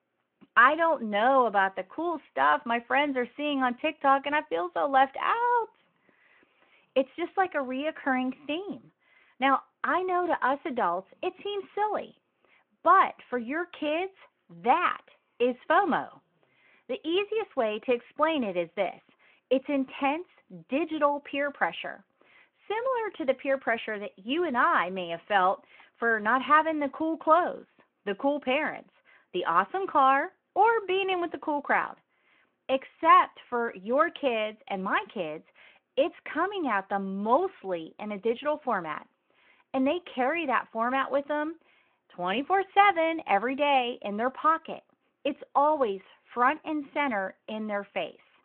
I don't know about the cool stuff my friends are seeing on TikTok, and I feel so left out. It's just like a recurring theme. Now, I know to us adults, it seems silly, but for your kids, that. Is FOMO. The easiest way to explain it is this it's intense digital peer pressure, similar to the peer pressure that you and I may have felt for not having the cool clothes, the cool parents, the awesome car, or being in with the cool crowd. Except for your kids and my kids, it's coming at them mostly in a digital format, and they carry that format with them 24 7 every day in their pocket. It's always front and center in their face.